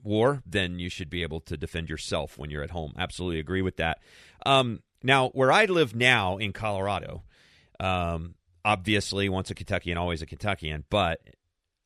war, then you should be able to defend yourself when you're at home. Absolutely agree with that. Um, now, where I live now in Colorado, um, obviously once a Kentuckian, always a Kentuckian, but.